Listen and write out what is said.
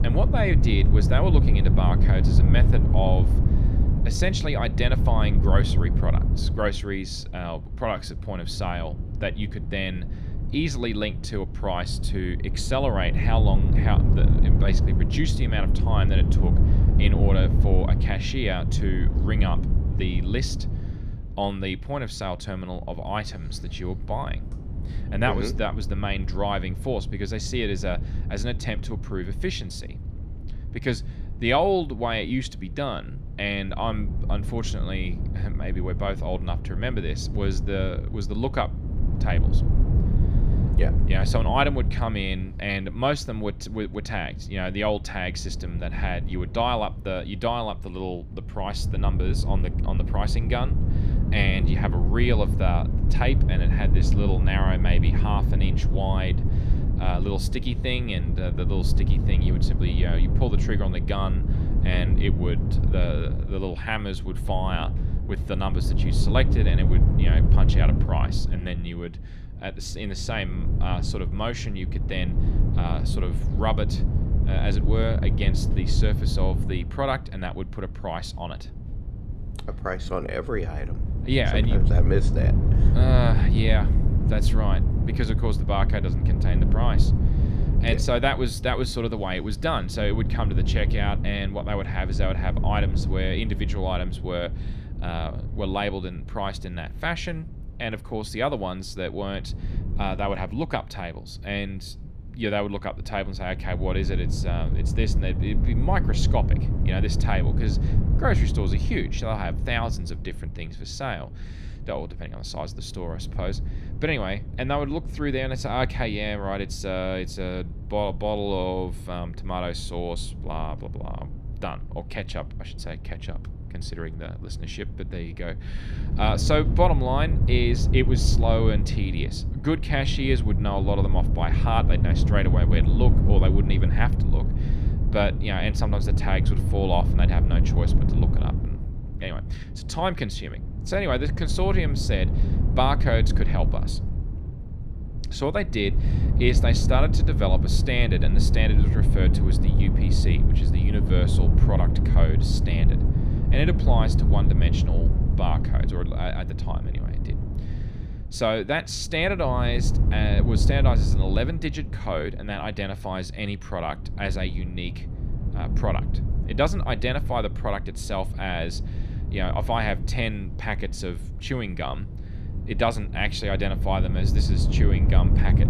And what they did was they were looking into barcodes as a method of essentially identifying grocery products, groceries, uh, products at point of sale that you could then easily linked to a price to accelerate how long how the, basically reduce the amount of time that it took in order for a cashier to ring up the list on the point of sale terminal of items that you're buying. And that mm-hmm. was that was the main driving force because they see it as a as an attempt to improve efficiency. Because the old way it used to be done and I'm unfortunately maybe we're both old enough to remember this was the was the lookup tables yeah. yeah. so an item would come in and most of them were, t- were were tagged. You know, the old tag system that had you would dial up the you dial up the little the price, the numbers on the on the pricing gun and you have a reel of the, the tape and it had this little narrow maybe half an inch wide uh, little sticky thing and uh, the little sticky thing you would simply you know, you pull the trigger on the gun and it would the the little hammers would fire with the numbers that you selected and it would, you know, punch out a price and then you would at the, in the same uh, sort of motion, you could then uh, sort of rub it, uh, as it were, against the surface of the product, and that would put a price on it. A price on every item. Yeah, sometimes and you, I miss that. Uh, yeah, that's right. Because of course the barcode doesn't contain the price, and yeah. so that was that was sort of the way it was done. So it would come to the checkout, and what they would have is they would have items where individual items were uh, were labelled and priced in that fashion. And of course, the other ones that weren't, uh, they would have lookup tables, and yeah, they would look up the table and say, "Okay, what is it? It's uh, it's this," and it would be microscopic, you know, this table, because grocery stores are huge; So they'll have thousands of different things for sale. All well, depending on the size of the store, I suppose. But anyway, and they would look through there and they say, "Okay, yeah, right, it's a it's a bottle bottle of um, tomato sauce, blah blah blah, done or ketchup, I should say ketchup." Considering the listenership, but there you go. Uh, so, bottom line is it was slow and tedious. Good cashiers would know a lot of them off by heart. They'd know straight away where to look, or they wouldn't even have to look. But, you know, and sometimes the tags would fall off and they'd have no choice but to look it up. And anyway, it's time consuming. So, anyway, the consortium said barcodes could help us. So, what they did is they started to develop a standard, and the standard is referred to as the UPC, which is the Universal Product Code Standard. And it applies to one-dimensional barcodes, or at the time anyway, it did. So that standardised was standardised as an eleven-digit code, and that identifies any product as a unique uh, product. It doesn't identify the product itself as, you know, if I have ten packets of chewing gum, it doesn't actually identify them as this is chewing gum